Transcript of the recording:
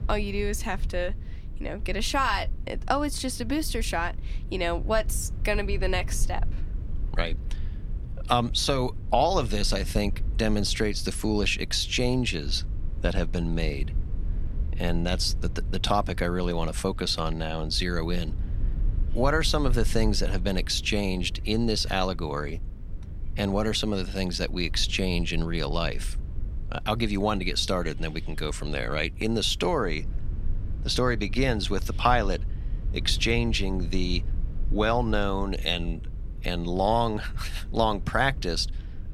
All you do is have to. You know, get a shot. It, oh, it's just a booster shot. You know, what's going to be the next step? Right. Um, so all of this, I think, demonstrates the foolish exchanges that have been made, and that's the the topic I really want to focus on now and zero in. What are some of the things that have been exchanged in this allegory, and what are some of the things that we exchange in real life? I'll give you one to get started, and then we can go from there. Right in the story. The story begins with the pilot exchanging the well known and, and long, long practiced